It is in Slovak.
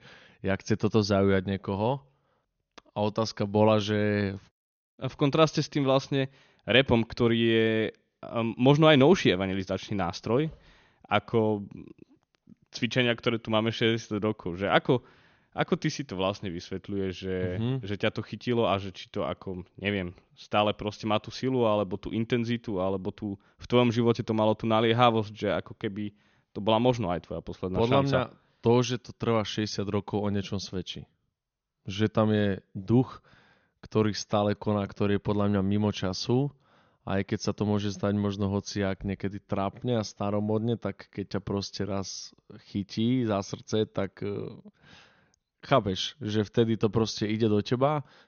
ja chce toto zaujať niekoho. A otázka bola, že... v kontraste s tým vlastne repom, ktorý je možno aj novší evangelizačný nástroj, ako cvičenia, ktoré tu máme 60 rokov. Že ako, ako ty si to vlastne vysvetľuješ, že, uh-huh. že ťa to chytilo a že či to ako, neviem, stále proste má tú silu alebo tú intenzitu, alebo tú v tvojom živote to malo tú naliehavosť, že ako keby to bola možno aj tvoja posledná podľa šanca. Podľa mňa to, že to trvá 60 rokov o niečom svečí. Že tam je duch, ktorý stále koná, ktorý je podľa mňa mimo času, aj keď sa to môže stať možno hociak niekedy trápne a staromodne, tak keď ťa proste raz chytí za srdce tak. Chápeš, že vtedy to proste ide do teba.